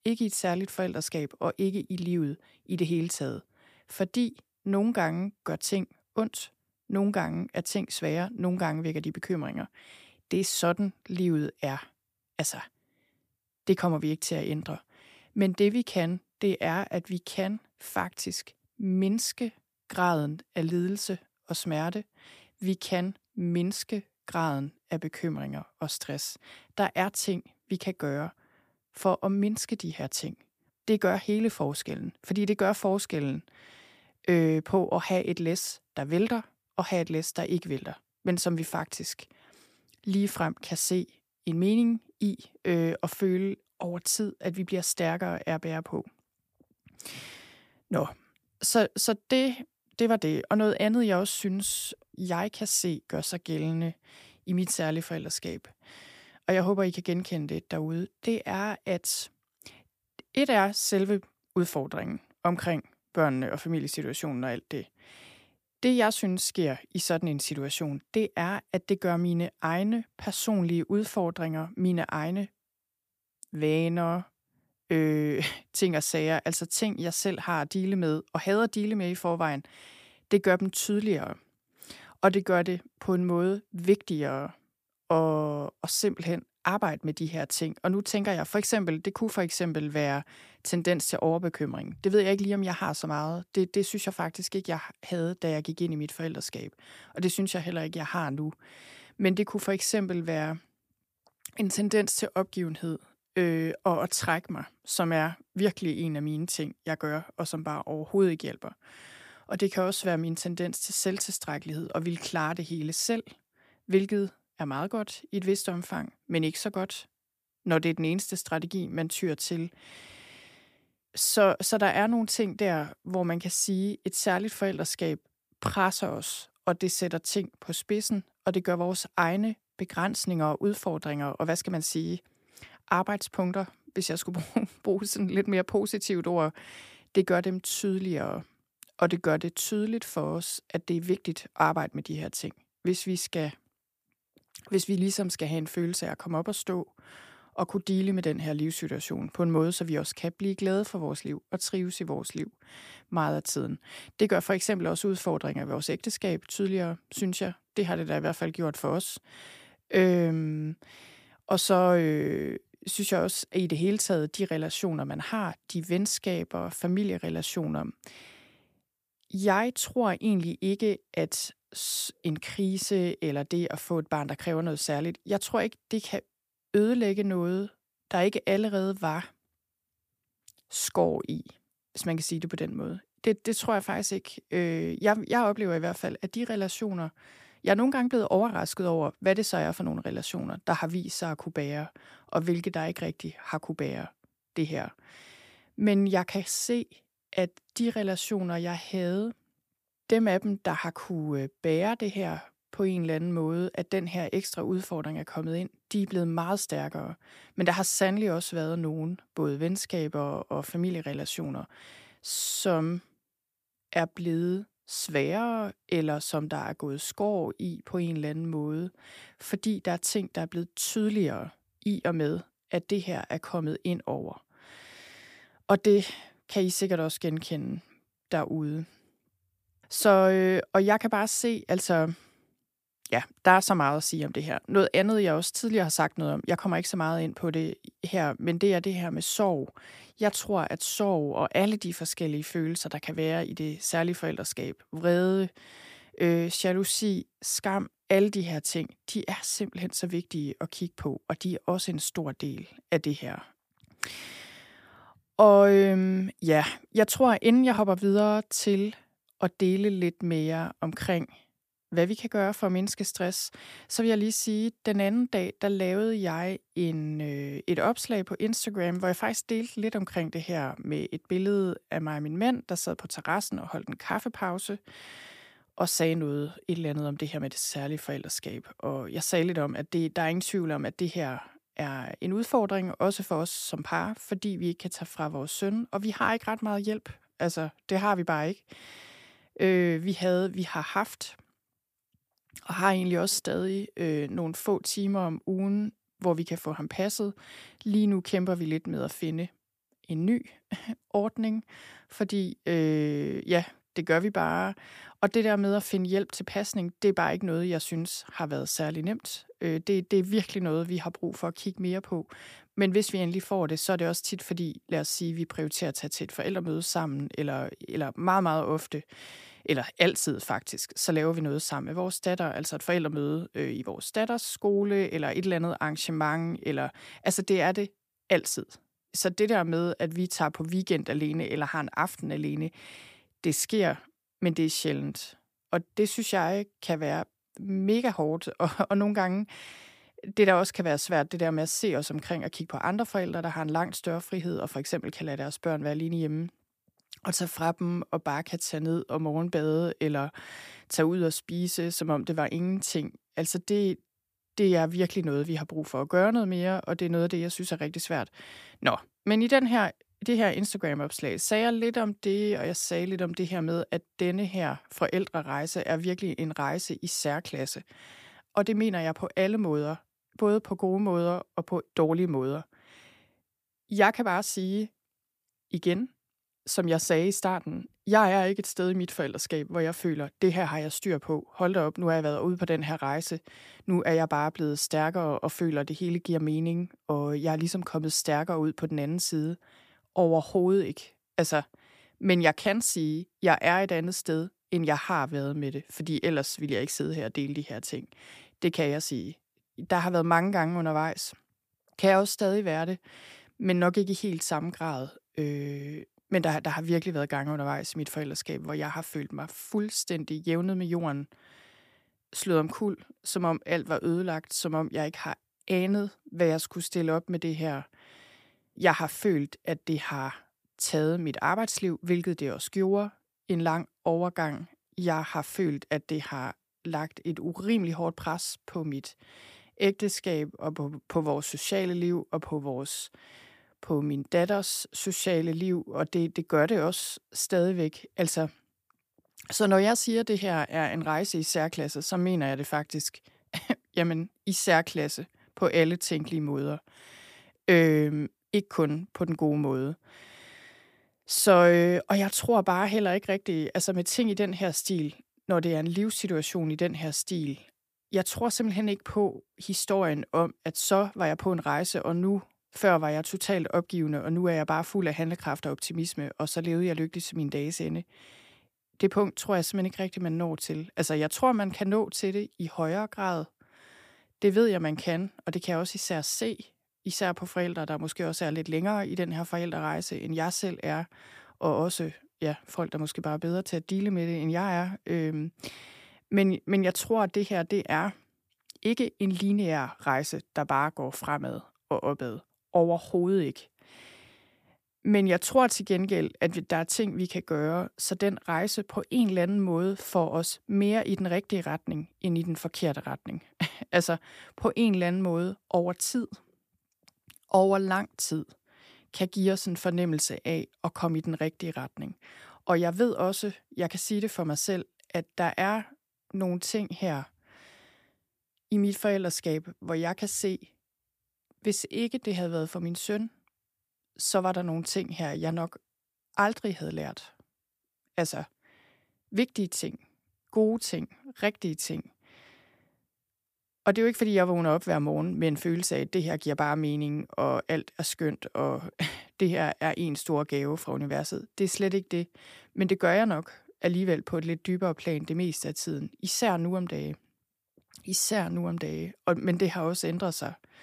Ikke i et særligt forældreskab og ikke i livet i det hele taget. Fordi nogle gange gør ting ondt. Nogle gange er ting svære. Nogle gange vækker de bekymringer. Det er sådan, livet er. Altså, det kommer vi ikke til at ændre. Men det vi kan, det er, at vi kan faktisk mindske graden af lidelse og smerte. Vi kan minske graden af bekymringer og stress. Der er ting vi kan gøre for at mindske de her ting. Det gør hele forskellen, fordi det gør forskellen øh, på at have et læs der vælter og have et læs der ikke vælter. Men som vi faktisk lige frem kan se en mening i øh, og føle over tid at vi bliver stærkere er bære på. Nå, så, så det det var det. Og noget andet, jeg også synes, jeg kan se, gør sig gældende i mit særlige forældreskab, og jeg håber, I kan genkende det derude, det er, at et er selve udfordringen omkring børnene og familiesituationen og alt det. Det, jeg synes, sker i sådan en situation, det er, at det gør mine egne personlige udfordringer, mine egne vaner, øh, ting og sager, altså ting, jeg selv har at dele med og havde at dele med i forvejen, det gør dem tydeligere. Og det gør det på en måde vigtigere og simpelthen arbejde med de her ting. Og nu tænker jeg for eksempel, det kunne for eksempel være tendens til overbekymring. Det ved jeg ikke lige, om jeg har så meget. Det, det synes jeg faktisk ikke, jeg havde, da jeg gik ind i mit forældreskab. Og det synes jeg heller ikke, jeg har nu. Men det kunne for eksempel være en tendens til opgivenhed og at trække mig, som er virkelig en af mine ting, jeg gør, og som bare overhovedet ikke hjælper. Og det kan også være min tendens til selvtilstrækkelighed, og vil klare det hele selv, hvilket er meget godt i et vist omfang, men ikke så godt, når det er den eneste strategi, man tyrer til. Så, så der er nogle ting der, hvor man kan sige, at et særligt forældreskab presser os, og det sætter ting på spidsen, og det gør vores egne begrænsninger og udfordringer, og hvad skal man sige arbejdspunkter, hvis jeg skulle bruge, bruge sådan lidt mere positivt ord, det gør dem tydeligere. Og det gør det tydeligt for os, at det er vigtigt at arbejde med de her ting. Hvis vi skal... Hvis vi ligesom skal have en følelse af at komme op og stå og kunne dele med den her livssituation på en måde, så vi også kan blive glade for vores liv og trives i vores liv meget af tiden. Det gør for eksempel også udfordringer i vores ægteskab tydeligere, synes jeg. Det har det da i hvert fald gjort for os. Øhm, og så... Øh, synes jeg også at i det hele taget, de relationer, man har, de venskaber, familierelationer. Jeg tror egentlig ikke, at en krise, eller det at få et barn, der kræver noget særligt, jeg tror ikke, det kan ødelægge noget, der ikke allerede var skår i, hvis man kan sige det på den måde. Det, det tror jeg faktisk ikke. Jeg, jeg oplever i hvert fald, at de relationer, jeg er nogle gange blevet overrasket over, hvad det så er for nogle relationer, der har vist sig at kunne bære, og hvilke der ikke rigtig har kunne bære det her. Men jeg kan se, at de relationer, jeg havde, dem af dem, der har kunne bære det her på en eller anden måde, at den her ekstra udfordring er kommet ind, de er blevet meget stærkere. Men der har sandelig også været nogen, både venskaber og familierelationer, som er blevet Sværere, eller som der er gået skår i på en eller anden måde. Fordi der er ting, der er blevet tydeligere i og med, at det her er kommet ind over. Og det kan I sikkert også genkende derude. Så, og jeg kan bare se, altså. Ja, der er så meget at sige om det her. Noget andet, jeg også tidligere har sagt noget om, jeg kommer ikke så meget ind på det her, men det er det her med sorg. Jeg tror, at sorg og alle de forskellige følelser, der kan være i det særlige forældreskab, vrede, øh, jalousi, skam, alle de her ting, de er simpelthen så vigtige at kigge på, og de er også en stor del af det her. Og øhm, ja, jeg tror, inden jeg hopper videre til at dele lidt mere omkring hvad vi kan gøre for at mindske stress, så vil jeg lige sige, at den anden dag, der lavede jeg en, øh, et opslag på Instagram, hvor jeg faktisk delte lidt omkring det her med et billede af mig og min mand, der sad på terrassen og holdt en kaffepause og sagde noget et eller andet om det her med det særlige forældreskab. Og jeg sagde lidt om, at det, der er ingen tvivl om, at det her er en udfordring, også for os som par, fordi vi ikke kan tage fra vores søn, og vi har ikke ret meget hjælp. Altså, det har vi bare ikke. Øh, vi, havde, vi har haft og har egentlig også stadig øh, nogle få timer om ugen, hvor vi kan få ham passet. Lige nu kæmper vi lidt med at finde en ny ordning, fordi øh, ja, det gør vi bare. Og det der med at finde hjælp til pasning, det er bare ikke noget, jeg synes har været særlig nemt. Det, det er virkelig noget, vi har brug for at kigge mere på. Men hvis vi endelig får det, så er det også tit, fordi lad os sige, vi prioriterer at tage til et forældremøde sammen, eller, eller meget, meget ofte. Eller altid faktisk. Så laver vi noget sammen med vores datter. Altså et forældremøde øh, i vores datters skole. Eller et eller andet arrangement. Eller... Altså det er det. Altid. Så det der med, at vi tager på weekend alene. Eller har en aften alene. Det sker. Men det er sjældent. Og det synes jeg kan være mega hårdt. Og, og nogle gange. Det der også kan være svært. Det der med at se os omkring og kigge på andre forældre. Der har en langt større frihed. Og for eksempel kan lade deres børn være alene hjemme. Og tage fra dem og bare kan tage ned og morgenbade, eller tage ud og spise, som om det var ingenting. Altså, det, det er virkelig noget, vi har brug for at gøre noget mere, og det er noget af det, jeg synes er rigtig svært. Nå, men i den her, det her Instagram-opslag sagde jeg lidt om det, og jeg sagde lidt om det her med, at denne her forældrerejse er virkelig en rejse i særklasse. Og det mener jeg på alle måder. Både på gode måder og på dårlige måder. Jeg kan bare sige igen som jeg sagde i starten, jeg er ikke et sted i mit forældreskab, hvor jeg føler, det her har jeg styr på. Hold da op, nu er jeg været ude på den her rejse. Nu er jeg bare blevet stærkere og føler, at det hele giver mening. Og jeg er ligesom kommet stærkere ud på den anden side. Overhovedet ikke. Altså, men jeg kan sige, at jeg er et andet sted, end jeg har været med det. Fordi ellers ville jeg ikke sidde her og dele de her ting. Det kan jeg sige. Der har været mange gange undervejs. Kan jeg også stadig være det. Men nok ikke i helt samme grad. Øh men der, der har virkelig været gange undervejs i mit forældreskab, hvor jeg har følt mig fuldstændig jævnet med jorden, slået om kul, som om alt var ødelagt, som om jeg ikke har anet, hvad jeg skulle stille op med det her. Jeg har følt, at det har taget mit arbejdsliv, hvilket det også gjorde en lang overgang. Jeg har følt, at det har lagt et urimeligt hårdt pres på mit ægteskab og på, på vores sociale liv og på vores på min datters sociale liv, og det det gør det også stadigvæk. Altså, så når jeg siger, at det her er en rejse i særklasse, så mener jeg det faktisk. Jamen, i særklasse på alle tænkelige måder. Øh, ikke kun på den gode måde. Så. Øh, og jeg tror bare heller ikke rigtigt, altså med ting i den her stil, når det er en livssituation i den her stil. Jeg tror simpelthen ikke på historien om, at så var jeg på en rejse, og nu. Før var jeg totalt opgivende, og nu er jeg bare fuld af handlekraft og optimisme, og så levede jeg lykkeligt til min dages ende. Det punkt tror jeg simpelthen ikke rigtigt, man når til. Altså, jeg tror, man kan nå til det i højere grad. Det ved jeg, man kan, og det kan jeg også især se, især på forældre, der måske også er lidt længere i den her forældrerejse, end jeg selv er, og også ja, folk, der måske bare er bedre til at dele med det, end jeg er. Øhm, men, men, jeg tror, at det her, det er ikke en lineær rejse, der bare går fremad og opad overhovedet ikke. Men jeg tror til gengæld, at der er ting, vi kan gøre, så den rejse på en eller anden måde får os mere i den rigtige retning, end i den forkerte retning. altså på en eller anden måde over tid, over lang tid, kan give os en fornemmelse af at komme i den rigtige retning. Og jeg ved også, jeg kan sige det for mig selv, at der er nogle ting her i mit forældreskab, hvor jeg kan se, hvis ikke det havde været for min søn, så var der nogle ting her, jeg nok aldrig havde lært. Altså, vigtige ting, gode ting, rigtige ting. Og det er jo ikke, fordi jeg vågner op hver morgen med en følelse af, at det her giver bare mening, og alt er skønt, og det her er en stor gave fra universet. Det er slet ikke det. Men det gør jeg nok alligevel på et lidt dybere plan det meste af tiden. Især nu om dagen især nu om dage, men det har også ændret sig.